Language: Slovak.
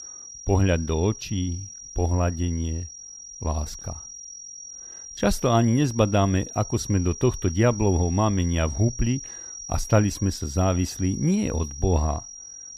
pohľad do očí, pohľadenie, láska. Často ani nezbadáme, ako sme do tohto diablovho mámenia vhúpli a stali sme sa závislí nie od Boha,